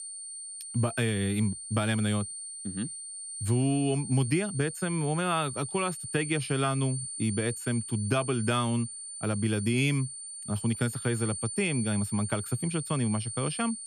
עם בעלי ה- המניות. Mm-hmm. והוא מודיע בעצם, הוא אומר, כל האסטרטגיה שלנו היא בעצם to double down על הבלעדיים. אנחנו ניכנס אחרי זה לפרטים, גם עם הסמנכ"ל כספים של סוני ומה שקרה שם.